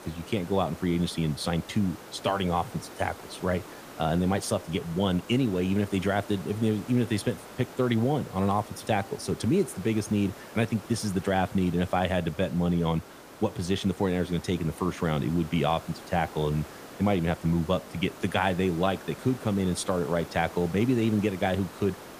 you can't go out in free agency and sign two starting offensive tackles right uh, and they might still have to get one anyway even if they drafted if they, even if they spent pick 31 on an offensive tackle so to me it's the biggest need and i think this is the draft need and if i had to bet money on what position the 49ers are going to take in the first round it would be offensive tackle and they might even have to move up to get the guy they like they could come in and start at right tackle maybe they even get a guy who could